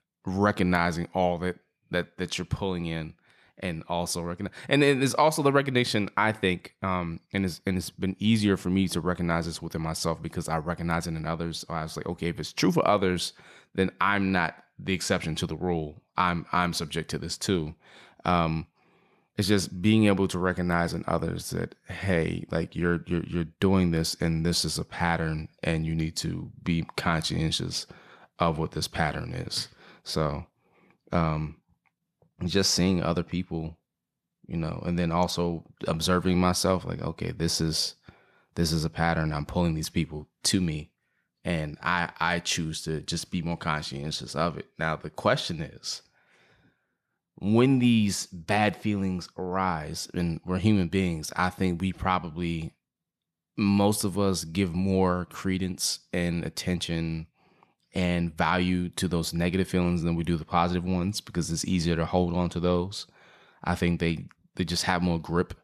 recognizing all that that that you're pulling in and also recognize and then there's also the recognition i think um and it's, and it's been easier for me to recognize this within myself because i recognize it in others i was like okay if it's true for others then i'm not the exception to the rule i'm, I'm subject to this too um it's just being able to recognize in others that hey like you're, you're you're doing this and this is a pattern and you need to be conscientious of what this pattern is so um just seeing other people, you know, and then also observing myself, like, okay, this is this is a pattern. I'm pulling these people to me. And I I choose to just be more conscientious of it. Now the question is when these bad feelings arise, and we're human beings, I think we probably most of us give more credence and attention and value to those negative feelings than we do the positive ones because it's easier to hold on to those. I think they they just have more grip